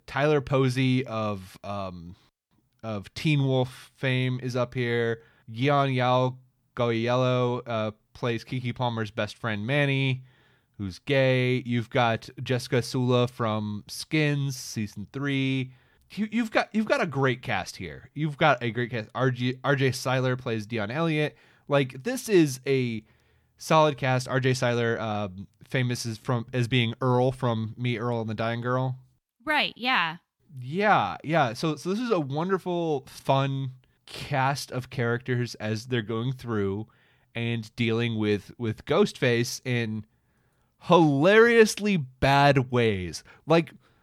Tyler Posey of um, of Teen Wolf fame is up here. Gian Yao Goyello uh plays Kiki Palmer's best friend Manny, who's gay. You've got Jessica Sula from Skins, season three. You, you've got you've got a great cast here. You've got a great cast. RJ Seiler plays Dion Elliot. Like, this is a Solid cast. R.J. Seiler, um, famous as from as being Earl from *Me Earl and the Dying Girl*. Right. Yeah. Yeah. Yeah. So, so this is a wonderful, fun cast of characters as they're going through and dealing with, with Ghostface in hilariously bad ways. Like,